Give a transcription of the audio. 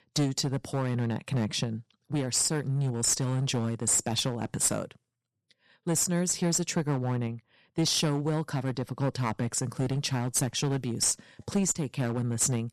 due to the poor internet connection. We are certain you will still enjoy this special episode. Listeners, here's a trigger warning. This show will cover difficult topics, including child sexual abuse. Please take care when listening,